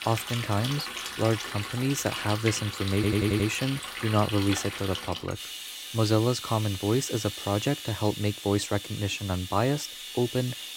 Oftentimes, large companies that have this information do not release it to the public. Mozilla's Common Voice is a project to help make voice recognition unbiased, open,